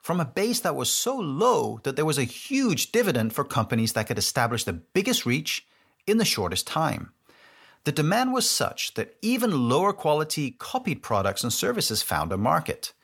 from a base that was so low that there was a huge dividend for companies that could establish the biggest reach in the shortest time the demand was such that even lower quality copied products and services found a market